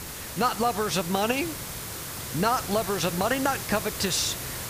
Not lovers of money, not lovers of money, not covetous,